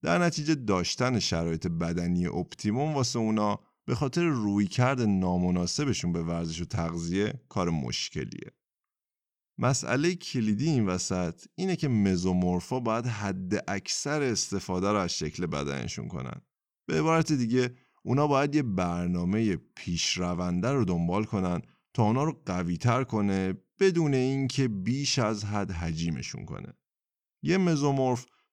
در نتیجه داشتن شرایط بدنی اپتیموم واسه اونا به خاطر روی کرد نامناسبشون به ورزش و تغذیه کار مشکلیه. مسئله کلیدی این وسط اینه که مزومورفا باید حد اکثر استفاده را از شکل بدنشون کنن. به عبارت دیگه اونا باید یه برنامه پیش رونده رو دنبال کنن تا اونا رو قوی تر کنه بدون اینکه بیش از حد حجیمشون کنه. یه مزومورف